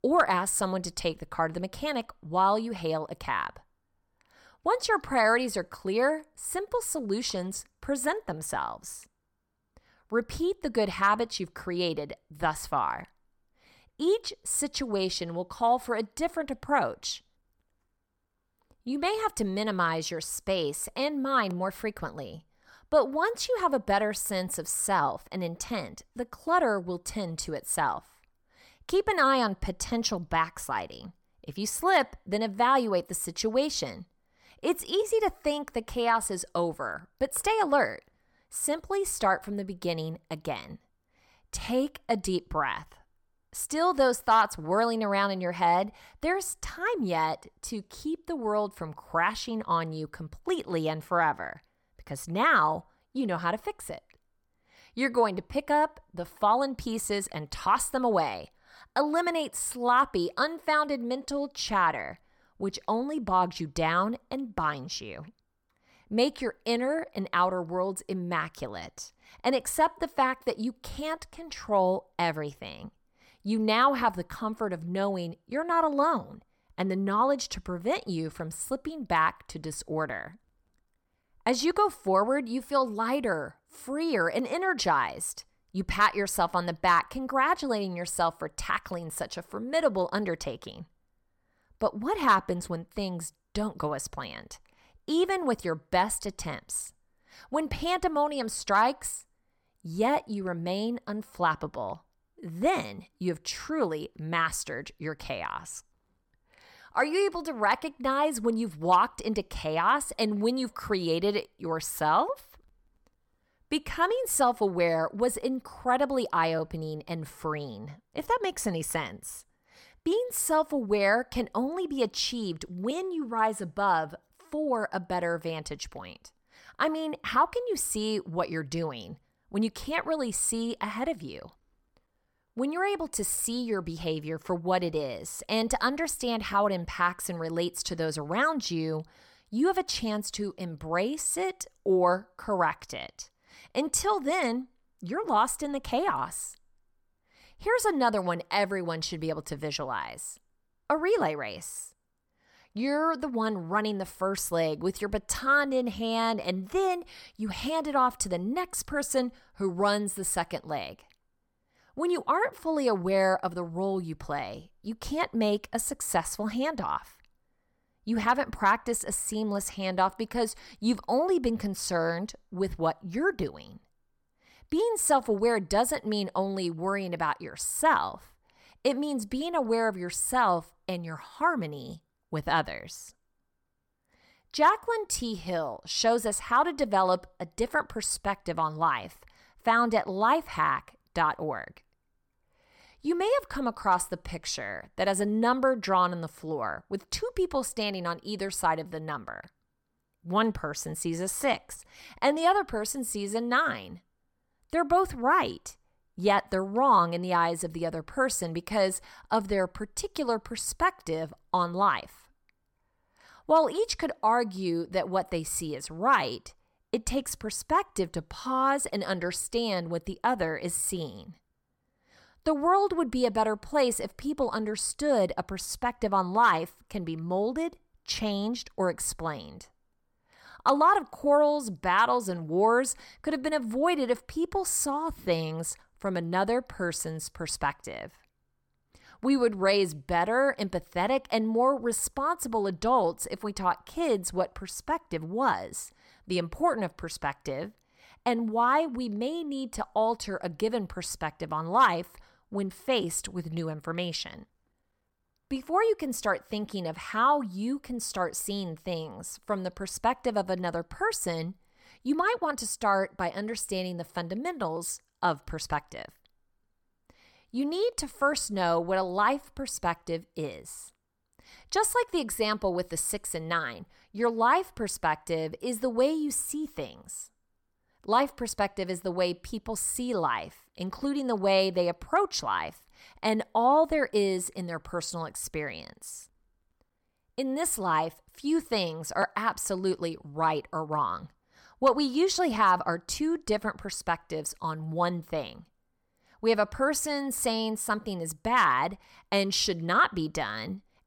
or ask someone to take the car to the mechanic while you hail a cab. Once your priorities are clear, simple solutions present themselves. Repeat the good habits you've created thus far. Each situation will call for a different approach. You may have to minimize your space and mind more frequently, but once you have a better sense of self and intent, the clutter will tend to itself. Keep an eye on potential backsliding. If you slip, then evaluate the situation. It's easy to think the chaos is over, but stay alert. Simply start from the beginning again. Take a deep breath. Still, those thoughts whirling around in your head, there's time yet to keep the world from crashing on you completely and forever, because now you know how to fix it. You're going to pick up the fallen pieces and toss them away. Eliminate sloppy, unfounded mental chatter. Which only bogs you down and binds you. Make your inner and outer worlds immaculate and accept the fact that you can't control everything. You now have the comfort of knowing you're not alone and the knowledge to prevent you from slipping back to disorder. As you go forward, you feel lighter, freer, and energized. You pat yourself on the back, congratulating yourself for tackling such a formidable undertaking. But what happens when things don't go as planned, even with your best attempts? When pandemonium strikes, yet you remain unflappable, then you have truly mastered your chaos. Are you able to recognize when you've walked into chaos and when you've created it yourself? Becoming self aware was incredibly eye opening and freeing, if that makes any sense. Being self aware can only be achieved when you rise above for a better vantage point. I mean, how can you see what you're doing when you can't really see ahead of you? When you're able to see your behavior for what it is and to understand how it impacts and relates to those around you, you have a chance to embrace it or correct it. Until then, you're lost in the chaos. Here's another one everyone should be able to visualize a relay race. You're the one running the first leg with your baton in hand, and then you hand it off to the next person who runs the second leg. When you aren't fully aware of the role you play, you can't make a successful handoff. You haven't practiced a seamless handoff because you've only been concerned with what you're doing. Being self aware doesn't mean only worrying about yourself. It means being aware of yourself and your harmony with others. Jacqueline T. Hill shows us how to develop a different perspective on life, found at lifehack.org. You may have come across the picture that has a number drawn on the floor with two people standing on either side of the number. One person sees a six, and the other person sees a nine. They're both right, yet they're wrong in the eyes of the other person because of their particular perspective on life. While each could argue that what they see is right, it takes perspective to pause and understand what the other is seeing. The world would be a better place if people understood a perspective on life can be molded, changed, or explained. A lot of quarrels, battles, and wars could have been avoided if people saw things from another person's perspective. We would raise better, empathetic, and more responsible adults if we taught kids what perspective was, the importance of perspective, and why we may need to alter a given perspective on life when faced with new information. Before you can start thinking of how you can start seeing things from the perspective of another person, you might want to start by understanding the fundamentals of perspective. You need to first know what a life perspective is. Just like the example with the six and nine, your life perspective is the way you see things. Life perspective is the way people see life, including the way they approach life, and all there is in their personal experience. In this life, few things are absolutely right or wrong. What we usually have are two different perspectives on one thing. We have a person saying something is bad and should not be done,